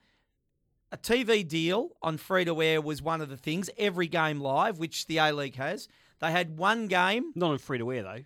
A TV deal on free-to-air was one of the things, every game live, which the A-League has. They had one game. Not on free-to-air, though.